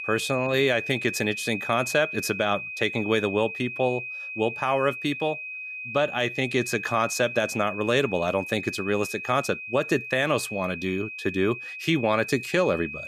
Personally, I think it's an interesting concept. It's about taking away the will people, willpower of people. But I think it's a concept that's not relatable. I don't think it's a realistic concept. What did Thanos want to do to do? He wanted to kill